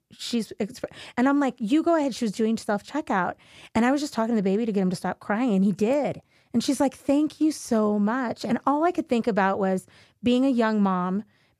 she's. And I'm like, you go ahead. She was doing self checkout. And I was just talking to the baby to get him to stop crying, and he did. And she's like, thank you so much. And all I could think about was being a young mom,